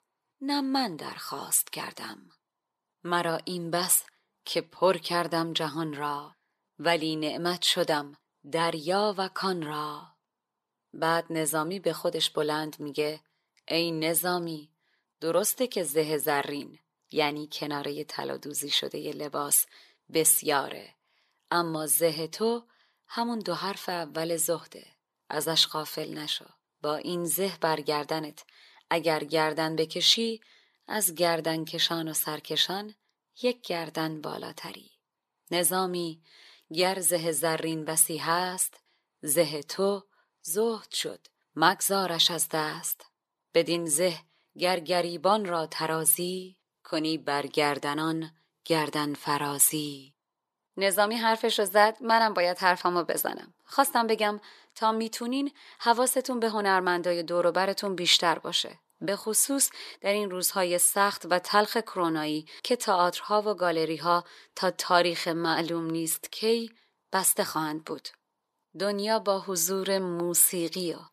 نه من درخواست کردم مرا این بس که پر کردم جهان را ولی نعمت شدم دریا و کان را بعد نظامی به خودش بلند میگه ای نظامی درسته که زه زرین یعنی کناره تلادوزی دوزی شده یه لباس بسیاره اما زه تو همون دو حرف اول زهده ازش غافل نشو با این زه برگردنت اگر گردن بکشی از گردن کشان و سرکشان یک گردن بالاتری نظامی گر زه زرین بسی هست زه تو زهد شد مگزارش از دست بدین زه گر گریبان را ترازی کنی بر گردنان گردن فرازی نظامی حرفش رو زد منم باید حرفم رو بزنم خواستم بگم تا میتونین حواستون به هنرمندای دوروبرتون بیشتر باشه به خصوص در این روزهای سخت و تلخ کرونایی که تئاترها و گالریها تا تاریخ معلوم نیست کی بسته خواهند بود دنیا با حضور موسیقی و